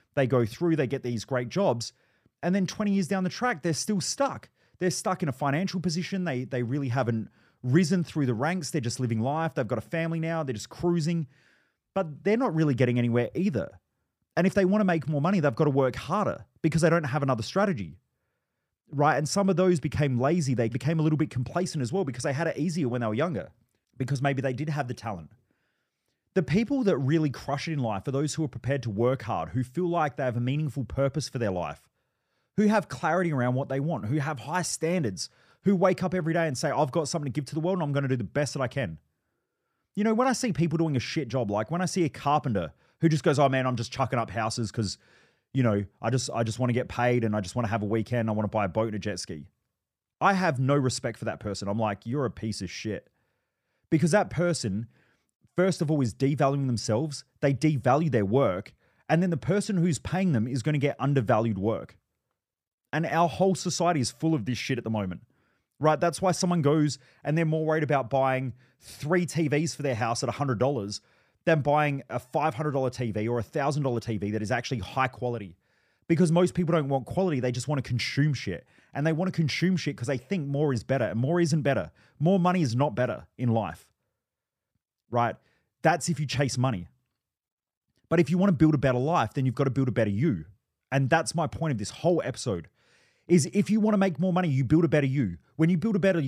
they go through they get these great jobs and then 20 years down the track they're still stuck they're stuck in a financial position they they really haven't risen through the ranks they're just living life they've got a family now they're just cruising but they're not really getting anywhere either and if they want to make more money, they've got to work harder because they don't have another strategy. Right. And some of those became lazy. They became a little bit complacent as well because they had it easier when they were younger because maybe they did have the talent. The people that really crush it in life are those who are prepared to work hard, who feel like they have a meaningful purpose for their life, who have clarity around what they want, who have high standards, who wake up every day and say, I've got something to give to the world and I'm going to do the best that I can. You know, when I see people doing a shit job, like when I see a carpenter who just goes, Oh man, I'm just chucking up houses because, you know, I just I just want to get paid and I just want to have a weekend, and I want to buy a boat and a jet ski. I have no respect for that person. I'm like, you're a piece of shit. Because that person, first of all, is devaluing themselves. They devalue their work, and then the person who's paying them is going to get undervalued work. And our whole society is full of this shit at the moment. Right? That's why someone goes and they're more worried about buying three TVs for their house at $100 than buying a $500 TV or a $1,000 TV that is actually high quality. Because most people don't want quality, they just want to consume shit. And they want to consume shit because they think more is better and more isn't better. More money is not better in life. Right? That's if you chase money. But if you want to build a better life, then you've got to build a better you. And that's my point of this whole episode is if you want to make more money you build a better you. When you build a better